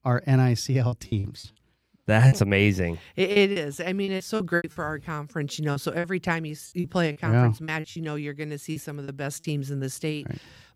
are NICL teams. That's amazing. It, it is. I mean, it's so great for our conference, you know. So, every time you, you play a conference yeah. match, you know, you're going to see some of the best teams in the state.